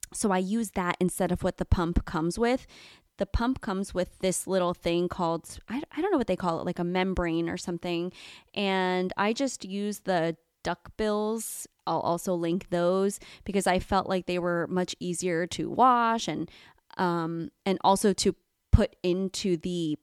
so I use that instead of what the pump comes with. The pump comes with this little thing called—I I don't know what they call it, like a membrane or something—and I just use the Duck Bills. I'll also link those because I felt like they were much easier to wash and um, and also to. Put into the